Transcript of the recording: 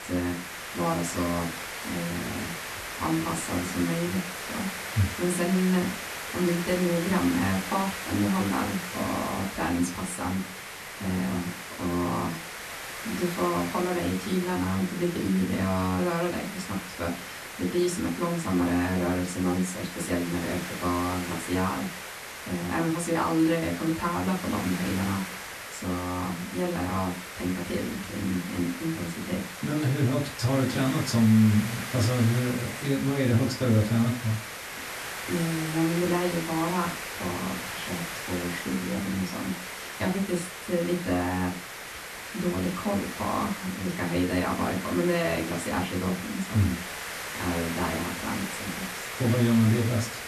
eh, vara så eh, anpassad som möjligt. Så. Mm. Men sen, om du inte är noggrann med farten du håller på träningspassen, eh, Och... och du får hålla dig i tyglarna och inte bli för ivrig och röra dig för snabbt, för det blir ju som ett långsammare rörelsemönster, speciellt när vi är uppe på glaciär. Även fast vi aldrig kommer tävla på de höjderna, så gäller det att tänka till kring en intensitet. Men Hur högt har du tränat? som alltså hur, Vad är det högsta du har tränat på? ja men Det lär ju vara på kanske 2,7 eller något sånt. Jag har faktiskt lite dålig koll på vilka höjder jag har varit på, men det är glaciärskidåkning som mm. är där jag har tränat som högst. Och vad gör man det bäst?